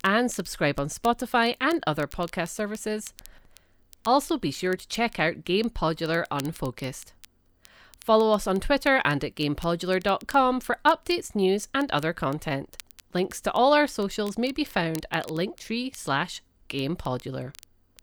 and subscribe on Spotify and other podcast services. Also, be sure to check out GamePodular Unfocused. Follow us on Twitter and at gamepodular.com for updates, news, and other content. Links to all our socials may be found at Linktree/slash GamePodular.